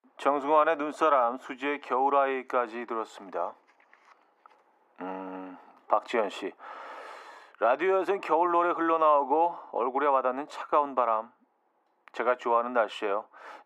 정승환의 눈사람 수지의 겨울아이까지 들었습니다. 음, 박지현 씨. 라디오에서는 겨울 노래 흘러나오고, 얼굴에 와닿는 차가운 바람. 제가 좋아하는 날씨에요.